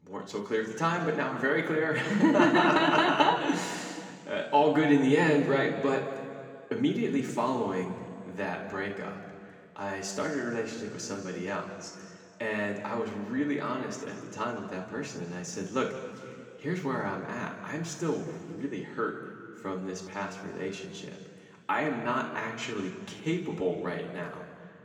weren't so clear at the time, but now are very clear. uh, all good in the end, right? But immediately following that breakup, I started a relationship with somebody else. And I was really honest at the time with that person. And I said, Look, here's where I'm at. I'm still really hurt from this past relationship. I am not actually capable right now